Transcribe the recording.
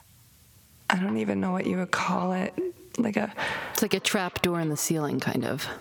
i don't even know what you would call it like a it's like a trap door in the ceiling kind of